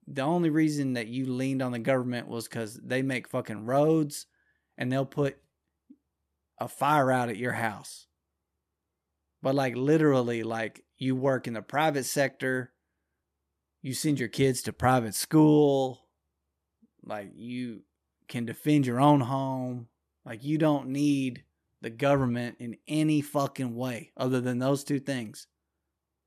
the only reason that you leaned on the government was because they make fucking roads and they'll put a fire out at your house but like literally like you work in the private sector you send your kids to private school like you can defend your own home Like, you don't need the government in any fucking way other than those two things.